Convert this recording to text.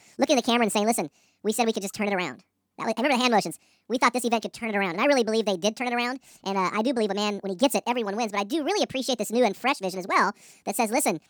looking in the camera and saying listen we said we could just turn it around that was i remember the hand motions we thought this event could turn it around and i really believe they did turn it around and uh, i do believe a man when he gets it everyone wins but i do really appreciate this new and fresh vision as well that says listen